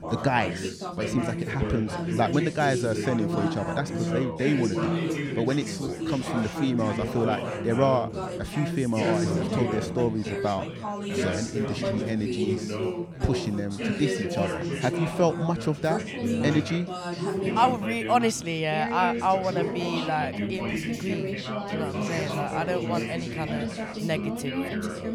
the guys. But it seems like it happens, like when the guys are sending for each other, that's because they they want to do it. But when mm-hmm. it sort of comes from the females, I feel like there are. A few female artists that have told their stories about certain industry energies pushing them to diss each other. Have you felt much of that nah. energy? I would re honestly. Yeah, I I wanna be like in with the queens. Do you know what I'm saying? Like I don't want any kind of negativity.